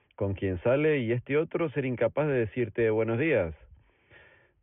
con quien sale y este otro ser incapaz de decirte buenos días.